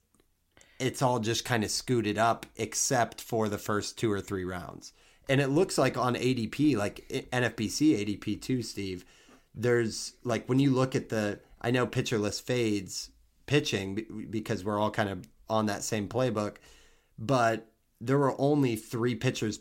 it's all just kind of scooted up except for the first two or three rounds, and it looks like on ADP like NFBC ADP too, Steve there's like when you look at the i know pitcherless fades pitching because we're all kind of on that same playbook but there were only three pitchers uh